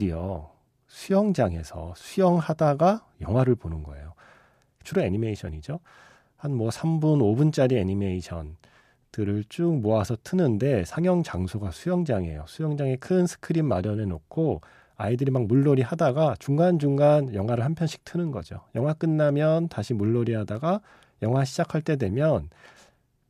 수영장에서 수영하다가 영화를 보는 거예요. 주로 애니메이션이죠. 한뭐 3분 5분짜리 애니메이션 들을 쭉 모아서 트는데 상영 장소가 수영장이에요 수영장에 큰 스크린 마련해 놓고 아이들이 막 물놀이 하다가 중간중간 영화를 한 편씩 트는 거죠 영화 끝나면 다시 물놀이 하다가 영화 시작할 때 되면